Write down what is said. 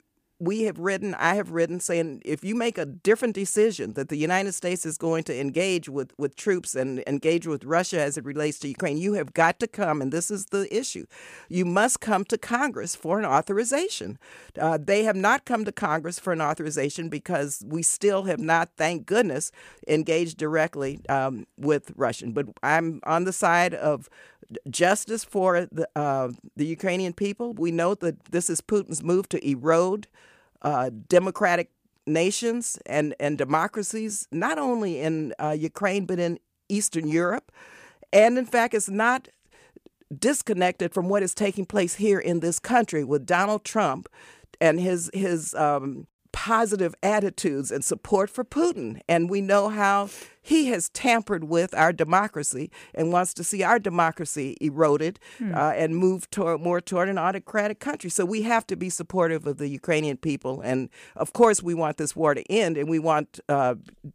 we have written, I have written saying, if you make a different decision that the United States is going to engage with, with troops and engage with Russia as it relates to Ukraine, you have got to come. And this is the issue. You must come to Congress for an authorization. Uh, they have not come to Congress for an authorization because we still have not, thank goodness, engaged directly um, with Russia. But I'm on the side of. Justice for the uh, the Ukrainian people. We know that this is Putin's move to erode uh, democratic nations and, and democracies, not only in uh, Ukraine but in Eastern Europe. And in fact, it's not disconnected from what is taking place here in this country with Donald Trump and his his. Um, Positive attitudes and support for Putin. And we know how he has tampered with our democracy and wants to see our democracy eroded hmm. uh, and move toward, more toward an autocratic country. So we have to be supportive of the Ukrainian people. And of course, we want this war to end and we want uh,